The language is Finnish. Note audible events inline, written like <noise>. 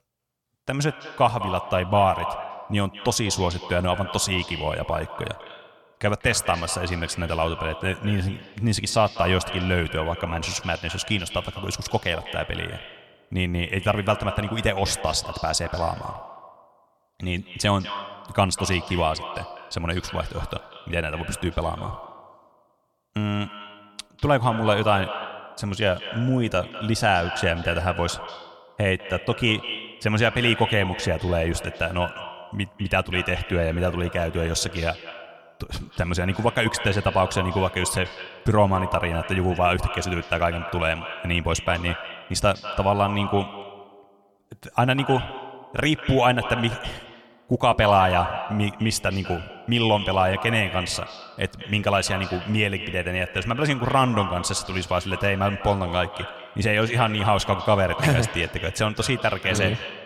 tämmöiset kahvilat tai baarit, niin on tosi suosittuja ja ne on aivan tosi kivoja paikkoja. Käydä testaamassa esimerkiksi näitä lautapelejä, niin sekin saattaa jostakin löytyä, vaikka mä en jos mä en, jos kiinnostaa vaikka joskus kokeilla tätä peliä, niin, niin, ei tarvi välttämättä niinku itse ostaa sitä, että pääsee pelaamaan. Niin se on kans tosi kivaa sitten, semmoinen yksi vaihtoehto, miten näitä voi pystyä pelaamaan. Mm, tuleekohan mulle jotain semmoisia muita lisäyksiä, mitä tähän voisi heittää? Toki semmoisia pelikokemuksia tulee just, että no Mit, mitä tuli tehtyä ja mitä tuli käytyä jossakin, ja tämmöisiä niin kuin vaikka yksittäisiä tapauksia, niin kuin vaikka just se pyromaanitarina, että joku vaan yhtäkkiä sytyttää kaiken, tulee ja niin poispäin, niin niistä tavallaan niin kuin, että aina niin kuin, riippuu aina, että mi, kuka pelaa ja mi, mistä, niin kuin, milloin pelaa ja kenen kanssa, että minkälaisia niin kuin mielipiteitä ne niin että Jos mä pelasin niin Randon kanssa, se tulisi vaan silleen, että ei mä poltan kaikki, niin se ei olisi ihan niin hauskaa kuin kaverit, mikä <laughs> se että se on tosi tärkeä mm-hmm. se,